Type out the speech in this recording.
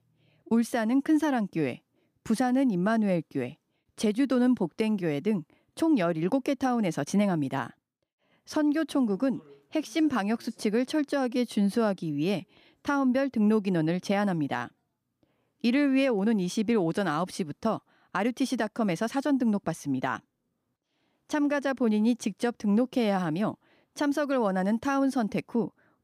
울산은 큰사랑 교회, 부산은 임마누엘 교회, 제주도는 복된 교회 등총 17개 타운에서 진행합니다. 선교총국은 핵심 방역수칙을 철저하게 준수하기 위해 타운별 등록 인원을 제한합니다. 이를 위해 오는 20일 오전 9시부터 RUTC.com에서 사전 등록받습니다. 참가자 본인이 직접 등록해야 하며 참석을 원하는 타운 선택 후